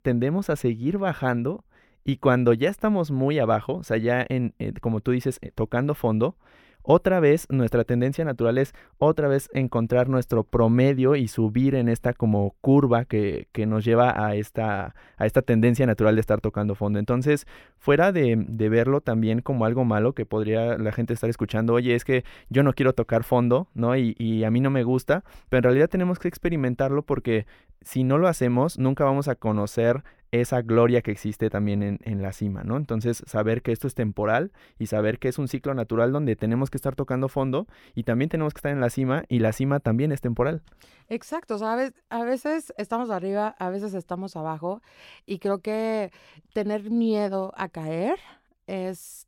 tendemos a seguir bajando. Y cuando ya estamos muy abajo, o sea, ya en, eh, como tú dices, eh, tocando fondo, otra vez nuestra tendencia natural es otra vez encontrar nuestro promedio y subir en esta como curva que, que nos lleva a esta, a esta tendencia natural de estar tocando fondo. Entonces, fuera de, de verlo también como algo malo que podría la gente estar escuchando, oye, es que yo no quiero tocar fondo, ¿no? Y, y a mí no me gusta, pero en realidad tenemos que experimentarlo porque si no lo hacemos, nunca vamos a conocer esa gloria que existe también en, en la cima, ¿no? Entonces, saber que esto es temporal y saber que es un ciclo natural donde tenemos que estar tocando fondo y también tenemos que estar en la cima y la cima también es temporal. Exacto, o sea, a veces estamos arriba, a veces estamos abajo y creo que tener miedo a caer es